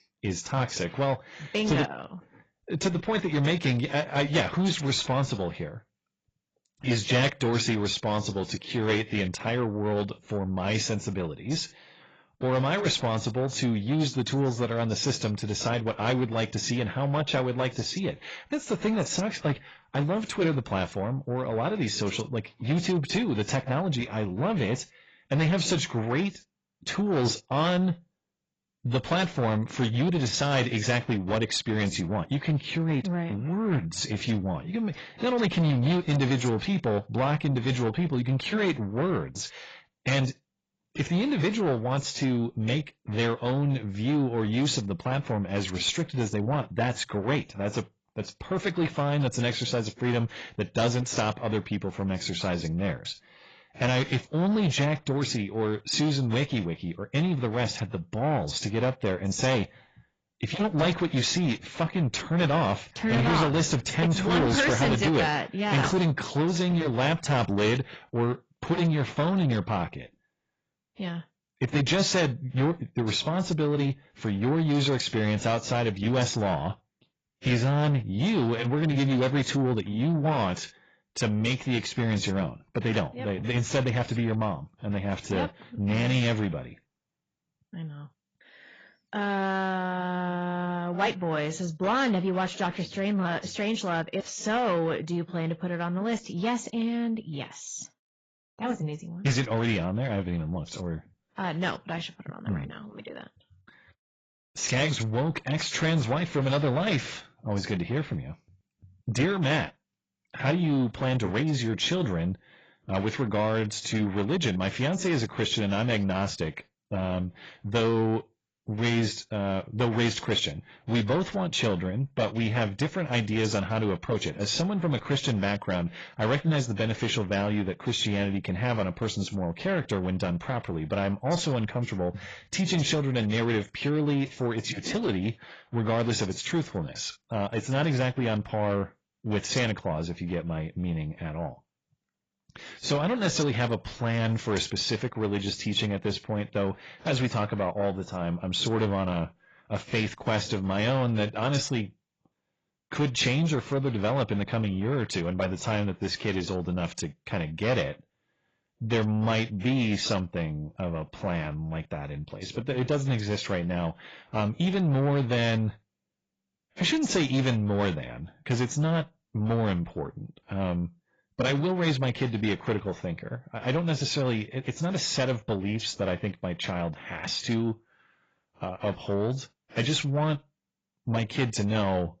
is toxic. Well, bingo. To the, to the point that you're making, I, I, yeah. Who's responsible here? Is Jack Dorsey responsible to curate the entire world for my sensibilities? or am i responsible to use the tools that are on the system to decide what i would like to see and how much i would like to see it that's the thing that sucks like i love twitter the platform or a lot of these social like youtube too the technology i love it and they have such great tools on the platform for you to decide exactly what experience you want you can curate right. words if you want you can not only can you mute individual people block individual people you can curate words and if the individual wants to make their own view or use of the platform as restricted as they want, that's great. That's a that's perfectly fine. That's an exercise of freedom that doesn't stop other people from exercising theirs. And I, if only Jack Dorsey or Susan wiki, wiki or any of the rest had the balls to get up there and say, "If you don't like what you see, fucking turn it off." Turn and it here's off. a list of ten if tools for how to do it, that, yeah. including closing your laptop lid or putting your phone in your pocket yeah if they just said your the responsibility for your user experience outside of us law is on you and we're going to give you every tool that you want to make the experience your own but they don't yep. they, they instead they have to be your mom and they have to yep. nanny everybody i know uh white boys is blonde have you watched dr strangelove if so do you plan to put it on the list yes and yes that was an easy one. Is it already on there? I haven't even looked. Or uh, no, but I should put it on there mm. right now. Let me do that. Skaggs woke ex trans wife from another life. Always good to hear from you, dear Matt. How do you plan to raise your children uh, with regards to religion? My fiance is a Christian, and I'm agnostic, um, though. Raised, uh, though raised Christian. We both want children, but we have different ideas on how to approach it. As someone from a Christian background, I recognize the beneficial value that Christianity can have on a person's moral character when done properly, but I'm also uncomfortable teaching children a narrative purely for its utility, regardless of its truthfulness. Uh, it's not exactly on par with Santa Claus, if you get my meaning at all. So I don't necessarily have a plan for a specific religious teaching at this point though as we talk about all the time I'm sort of on a a faith quest of my own that honestly could change or further develop in the coming year or two and by the time that this kid is old enough to kind of get it there might be something of a plan like that in place but it doesn't exist right now um even more than I shouldn't say even more than because it's not more important um but i will raise my kid to be a critical thinker i don't necessarily it's not a set of beliefs that i think my child has to uh, uphold i just want my kid to know